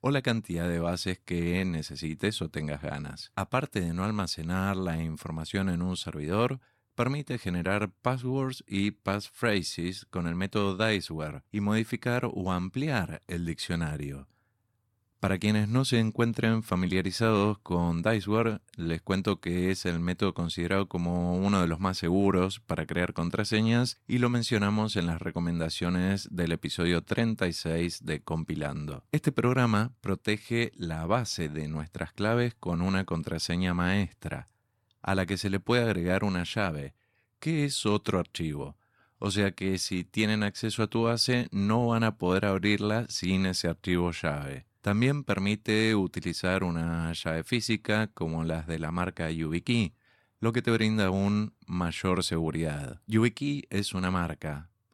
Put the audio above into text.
o la cantidad de bases que necesites o tengas ganas. Aparte de no almacenar la información en un servidor, permite generar passwords y passphrases con el método Diceware y modificar o ampliar el diccionario. Para quienes no se encuentren familiarizados con Diceware, les cuento que es el método considerado como uno de los más seguros para crear contraseñas y lo mencionamos en las recomendaciones del episodio 36 de Compilando. Este programa protege la base de nuestras claves con una contraseña maestra, a la que se le puede agregar una llave, que es otro archivo. O sea que si tienen acceso a tu base, no van a poder abrirla sin ese archivo llave. También permite utilizar una llave física como las de la marca YubiKey, lo que te brinda un mayor seguridad. YubiKey es una marca,